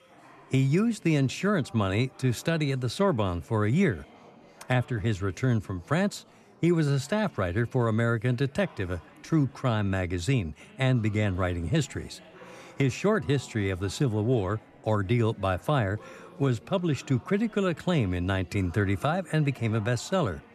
he used the insurance money to study at the Sorbonne for a year. After his return from France, he was a staff writer for American Detective, a true crime magazine, and began writing histories. His short history of the Civil War, Ordeal by Fire, was published to critical acclaim in 1935 and became a bestseller.